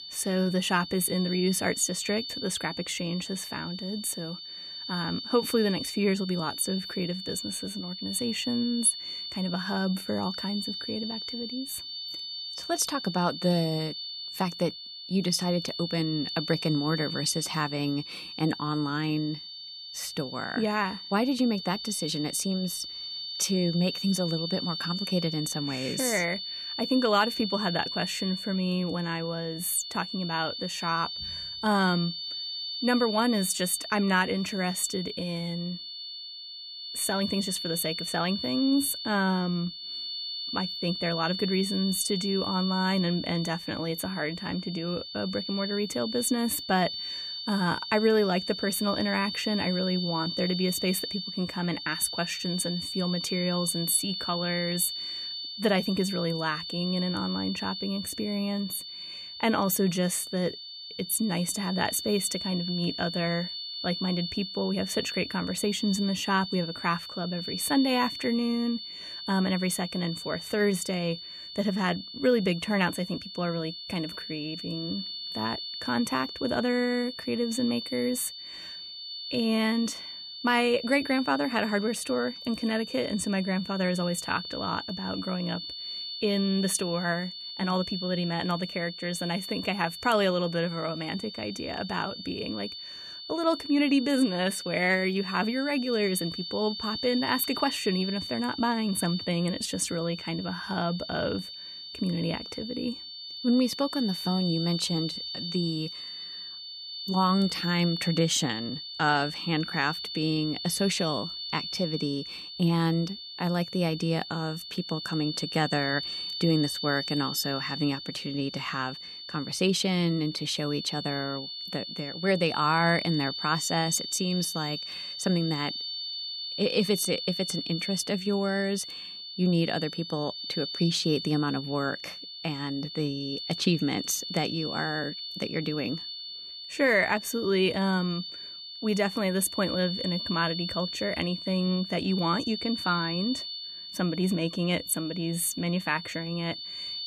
so, the shop is in the reuse Arts District. The scrap exchange has founded. So, um, hopefully, the next few years will be lots of creative businesses and organizations, kind of a hub for all kinds of creative activities. So, let's talk about the fact that you decided to open a brick and mortar versus having an online store. Yeah. Why did you make that decision? It seems. To make things a little bit more complicated in some ways. Sure, I think a lot of people had that question for me when I was talking about the shop. Um, number one is just I'm not interested in selling things just for the sake of selling things. Um, I think there are a lot of good reasons to do online, and, and definitely it's a hard time to do a brick and mortar retail business, but. Uh, I really like the personal interaction. I really want there to be a space that people can come and ask questions and feel materials and see colors that I think is really lacking in an online shopping experience. And also, just that it's nice to have that space to kind of meet other like minded people. We have such great conversations in the shop. We have a craft club every Sunday afternoon um, and every second and fourth Thursday that have had really big turnouts. I think people are really kind of craving. That contact with other creatives and makers. And my great grandfather had a hardware store in Connecticut. And so my grandfather has always talked a lot about growing up in the store and all the people that he met and all the characters. And I think I have probably a little bit of a romantic idea about being like a little community business where you have your regulars and people pop in to ask a question, even if they're not buying something. And it's just really kind of a hub of community activity. When we spoke on the phone, you mentioned the long time tradition of handcraft being a social activity. And I like the idea of people coming together, doing this work and also having the opportunity to have conversation and to show each other the, their, where they are in their process. It seems like something that if it's, if it's an interest of yours, you need other people to appreciate the amount of work and the achievements that you are that you're doing. Sure, absolutely. Um, we definitely at this point live in a commodity culture. Anything that you want you can find. Somebody's making it, somebody's manufacturing it.